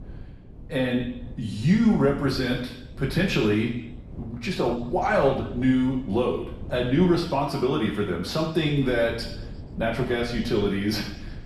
And you represent potentially just a wild new load, a new responsibility for them. Something that natural gas utilities